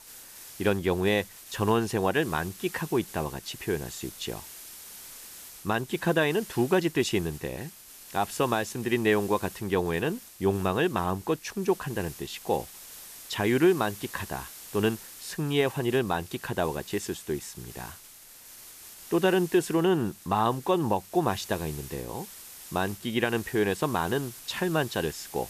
이런 경우에 전원 생활을 만끽하고 있다와 같이 표현할 수 있죠. 만끽하다에는 두 가지 뜻이 있는데, 앞서 말씀드린 내용과 같은 경우에는 욕망을 마음껏 충족한다는 뜻이고 자유를 만끽하다 또는 승리의 환희를 만끽하다와 같이 쓸 수도 있습니다. 또 다른 뜻으로는 마음껏 먹고 마시다가 있는데요. 만끽이라는 표현에서 만은 찰만 자를 쓰고